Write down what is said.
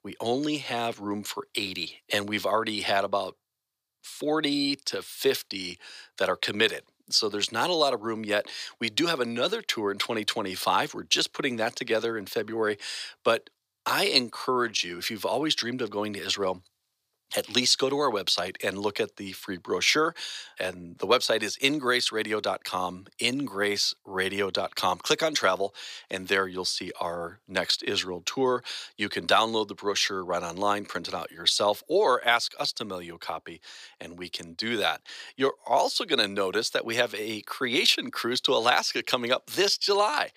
we only have room for 80, and we've already had about 40 to 50 that are committed. So there's not a lot of room yet. We do have another tour in 2025. We're just putting that together in February. But I encourage you, if you've always dreamed of going to Israel, at least go to our website and look at the free brochure and the website is ingraceradio.com ingraceradio.com click on travel and there you'll see our next Israel tour you can download the brochure right online print it out yourself or ask us to mail you a copy and we can do that you're also going to notice that we have a creation cruise to Alaska coming up this July